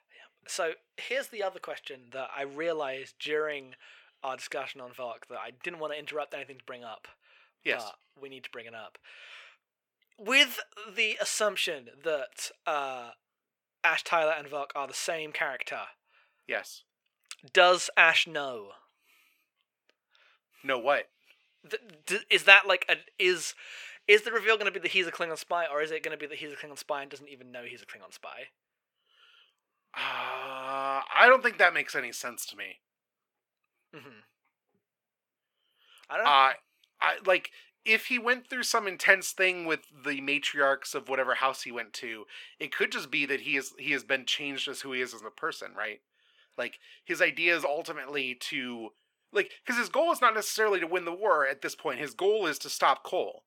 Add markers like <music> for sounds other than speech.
Yeah. So here's the other question that I realized during. Our discussion on Vark that I didn't want to interrupt anything to bring up. But yes, we need to bring it up. With the assumption that uh, Ash, Tyler, and Vark are the same character. Yes. Does Ash know? Know what? Is that like a is is the reveal going to be that he's a Klingon spy, or is it going to be that he's a Klingon spy and doesn't even know he's a Klingon spy? Uh I don't think that makes any sense to me. <laughs> I don't. Uh, I like if he went through some intense thing with the matriarchs of whatever house he went to. It could just be that he is he has been changed as who he is as a person, right? Like his idea is ultimately to like because his goal is not necessarily to win the war at this point his goal is to stop cole